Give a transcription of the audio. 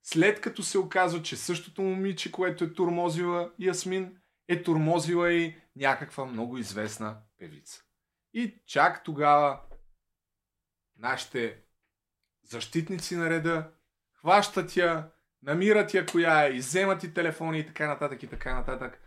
След като се оказва, че същото момиче, което е турмозила Ясмин, е турмозила и някаква много известна певица. И чак тогава нашите защитници на реда хващат я, намират я коя е, иземат и телефони и така нататък и така нататък.